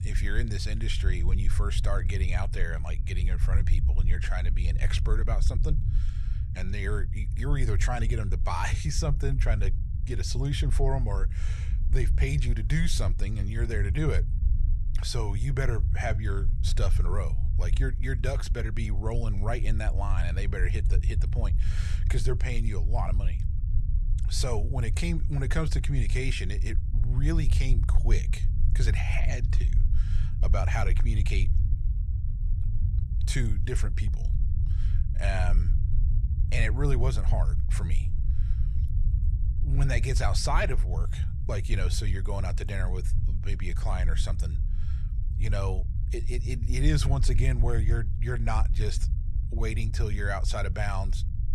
if you're in this industry, when you first start getting out there and like getting in front of people and you're trying to be an expert about something, and they're you're either trying to get them to buy something, trying to get a solution for them or they've paid you to do something and you're there to do it. So you better have your stuff in a row. Like your your ducks better be rolling right in that line and they better hit the hit the point cuz they're paying you a lot of money. So when it came when it comes to communication, it, it really came quick cuz it had to about how to communicate to different people. Um and it really wasn't hard for me when that gets outside of work like you know so you're going out to dinner with maybe a client or something you know it, it, it is once again where you're you're not just waiting till you're outside of bounds